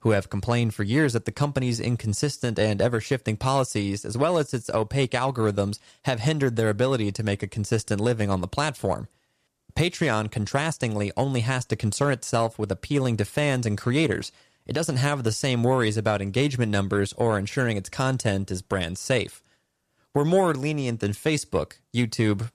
Who have complained for years that the company's inconsistent and ever shifting policies, as well as its opaque algorithms, have hindered their ability to make a consistent living on the platform? Patreon, contrastingly, only has to concern itself with appealing to fans and creators. It doesn't have the same worries about engagement numbers or ensuring its content is brand safe. We're more lenient than Facebook, YouTube,